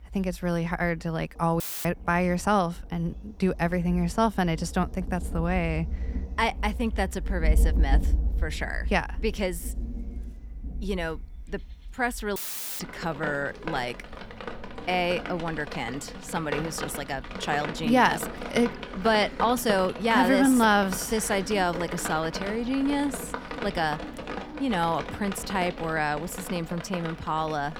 I think it's really hard to like always write by yourself and do everything yourself. And I just don't think that's the way. I, I think that's a pervasive myth for sure. Yeah. Because, you know, the press really to cover like, a a wonderkind, somebody who's just like a child genius. Yes, it, but also, yeah, everyone this, loves this idea of like a solitary genius, like a you know a prince type or a, what's his name from *Tame Paula?